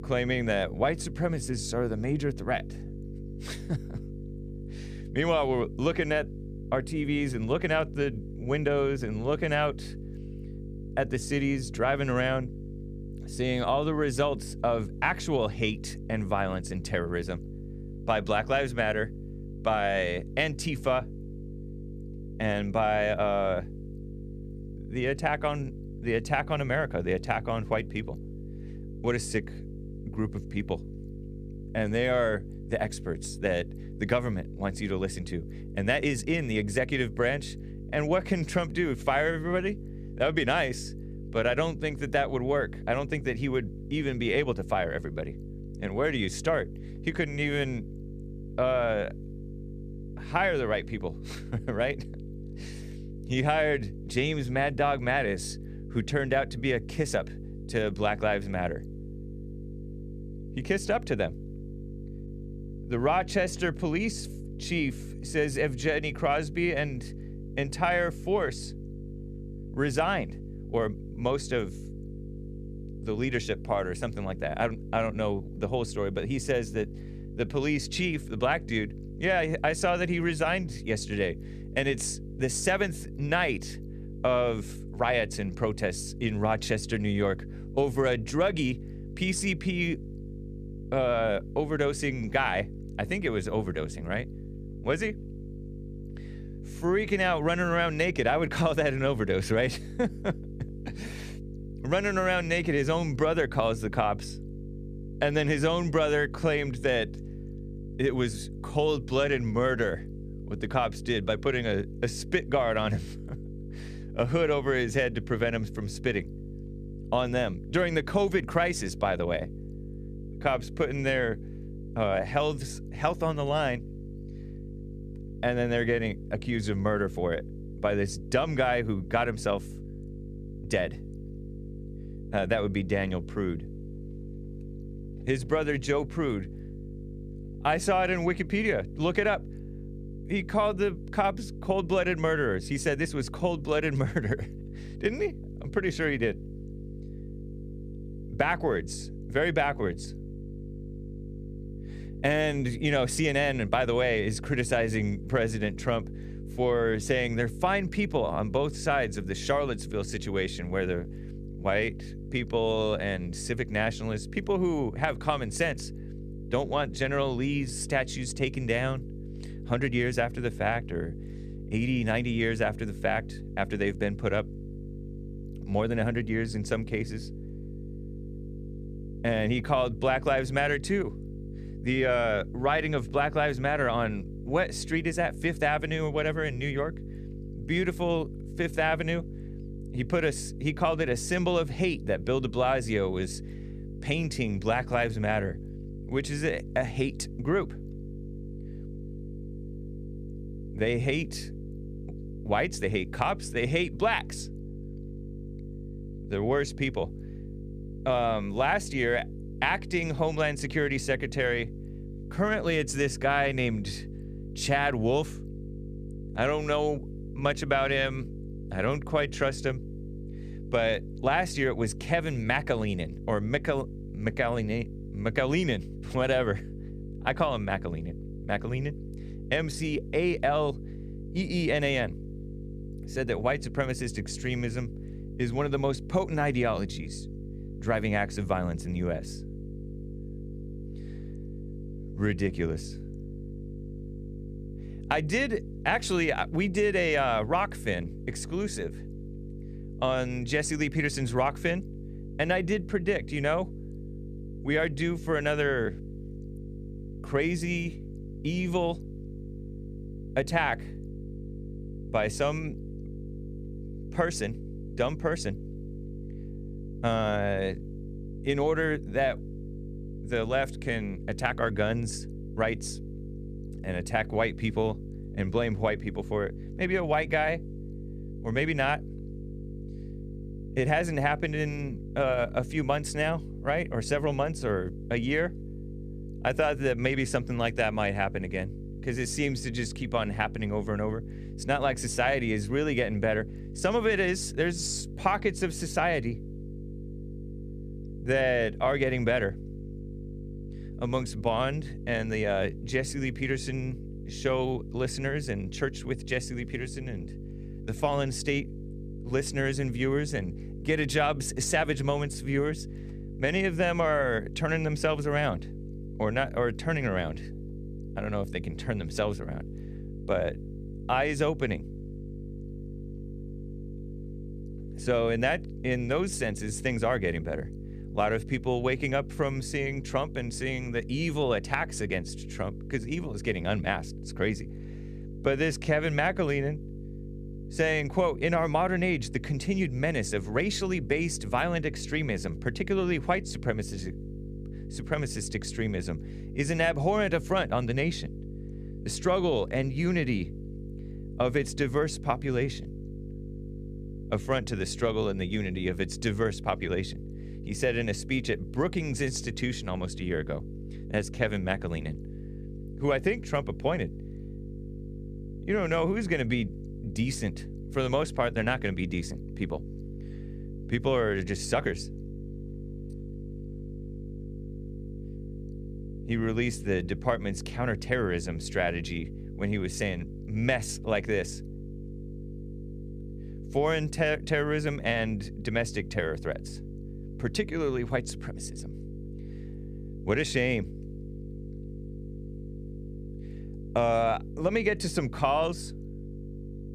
claiming that white supremacists are the major threat. Meanwhile, we're looking at our TVs and looking out the windows and looking out at the cities, driving around, seeing all the results of actual hate and violence and terrorism by Black Lives Matter. By Antifa and by uh, the attack on the attack on America, the attack on white people. What a sick group of people! And they are the experts that the government wants you to listen to. And that is in the executive branch. And what can Trump do? Fire everybody? That would be nice, but I don't think that that would work. I don't think that he would even be able to fire everybody. And where do you start? He couldn't even. Uh, Hire the right people, right? He hired James Mad Dog Mattis, who turned out to be a kiss up to Black Lives Matter. He kissed up to them. The Rochester police chief says Evgeny Crosby and entire force resigned, or most of the leadership part, or something like that. I don't, I don't know the whole story, but he says that the police chief, the black dude, yeah, I saw that he resigned yesterday. And it's the seventh night of riots and protests in Rochester, New York, over a druggy PCP uh, overdosing guy. I think it was overdosing, right? Was he? Freaking out, running around naked. I would call that an overdose, right? running around naked. His own brother calls the cops. And then his own brother claimed that. It was cold blooded murder, what the cops did by putting a, a spit guard on him, a hood over his head to prevent him from spitting on them. During the COVID crisis, by the way, cops putting their uh, health, health on the line, and then they're getting accused of murder for it by this dumb guy who got himself dead. Uh, that would be Daniel Prude. His brother, Joe Prude. I saw it in Wikipedia. Look it up. He called the cops cold blooded murderers. He said this was cold blooded murder. Didn't he? I'm pretty sure he did. Backwards, very backwards. And, you know, CNN, by the way, is criticizing President Trump for saying they're fine people on both sides of the Charlottesville situation where the white people and civic nationalists, people who have common sense, don't want General Lee's statues taken down 100 years after the fact, or 80, 90 years after the fact, after they've been put up. More than 100 years in some cases. And he called Black Lives Matter, too. The uh, writing of Black Lives Matter on, what street is that, Fifth Avenue or whatever in New York? Beautiful Fifth Avenue. He put a, he called it a symbol of hate that Bill de Blasio was painting Black Lives Matter which is a, a hate group. They hate whites, they hate cops, they hate blacks. They're worse people. Um, last year, acting Homeland Security Secretary, currently it's this guy named Chad Wolf. I don't know much about him, I don't quite trust him. But last year it was Kevin McAleenan or McA- McAleenan. McAleenan, whatever. I call him McAleenan. McAleenan? M-C-A-L-E-E-N-A-N said that white supremacist extremism is one of the most potent ideologies driving acts of violence in the US. Ridiculous. I did, actually, we did a uh, Rockfin exclusive on Jesse Lee Peterson's Rockfin and I did predict, you know, we are due for another crazy, evil attack by some person, dumb person, uh, in order that the left can attack our guns, rights, and attack white people and blame white people for it. Maybe a white guy, or maybe not. It hasn't happened in uh, a few months now, right? Or several months or a year. I thought that maybe something like that might happen again because it seems to just keep on happening over and over. It's not like society is really getting better. Some of it is. There's pockets of society that are getting better. Amongst Bond and the uh, Jesse Lee Peterson show listeners and Church with Jesse Lee Peterson and the Fallen State listeners and viewers and get a jobs savage moments viewers many of them are turning themselves around or not or turning around i don't know if they can turn themselves around but eyes opening so in that in those senses things are getting better a lot of people waking up from seeing trump and seeing the evil attacks against trump cuz evil is getting unmasked it's crazy but this kevin macallin Saying, quote, in our modern age, the continued menace of racially based violent extremism, particularly white supremacist, supremacist extremism, is an abhorrent affront on the nation, the struggle and unity of its diverse population. Affront to the struggle and the unity of its diverse population, he said in a speech at Brookings Institution almost a year ago, as Kevin McElanan, who I think Trump appointed. You don't know who's going to be. Decent. For the most part, they're not going to be decent people. People are just suckers. He released the department's counterterrorism strategy when he was saying mess like this foreign ter- terrorism and domestic terror threats, particularly white supremacism. What a shame. Uh, let me get to some calls